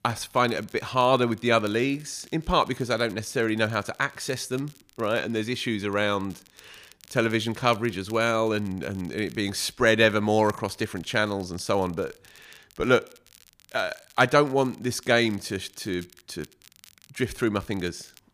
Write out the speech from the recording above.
Uh, I find it a bit harder with the other leagues, in part because I don't necessarily know how to access them, right? And there's issues around television coverage as well, and, and it being spread ever more across different channels and so on. But but look, uh, I don't want this game to to to drift through my fingers.